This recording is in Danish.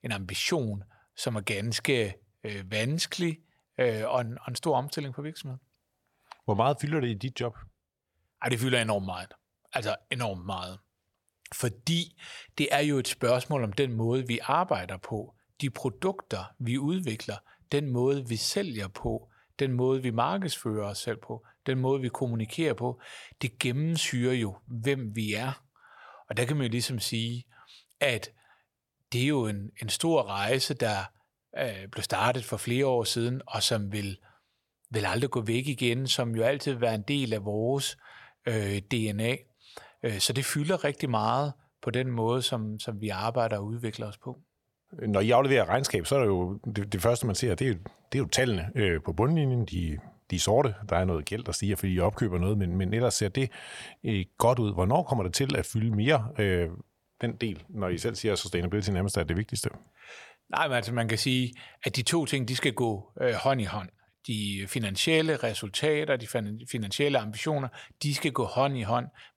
en ambition, som er ganske øh, vanskelig øh, og, en, og en stor omstilling for virksomheden. Hvor meget fylder det i dit job? Og det fylder enormt meget. Altså enormt meget. Fordi det er jo et spørgsmål om den måde, vi arbejder på, de produkter, vi udvikler, den måde, vi sælger på, den måde, vi markedsfører os selv på, den måde, vi kommunikerer på. Det gennemsyrer jo, hvem vi er. Og der kan man jo ligesom sige, at det er jo en, en stor rejse, der øh, blev startet for flere år siden, og som vil, vil aldrig gå væk igen, som jo altid vil være en del af vores. DNA. Så det fylder rigtig meget på den måde, som, som vi arbejder og udvikler os på. Når I afleverer regnskab, så er det jo det, det første, man ser. Det er, det er jo tallene på bundlinjen. De, de er sorte, der er noget gæld, der stiger, fordi I opkøber noget, men, men ellers ser det godt ud. Hvornår kommer der til at fylde mere den del, når I selv siger, at sustainability nærmest er det vigtigste? Nej, men altså, man kan sige, at de to ting, de skal gå hånd i hånd de finansielle resultater, de finansielle ambitioner, de skal gå hånd i hånd